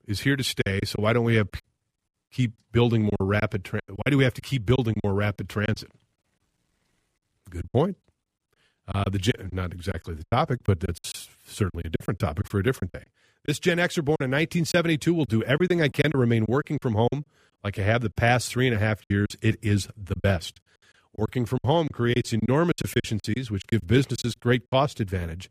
is here to stay so why don't we have keep building more rapid tra- why do we have to keep building more rapid transit good point uh the not exactly the topic but that's Certainly, a different topic for a different day. This Gen Xer born in 1972 will do everything I can to remain working from home like I have the past three and a half years. It is the best. Working from home creates enormous efficiencies, which give businesses great cost advantage.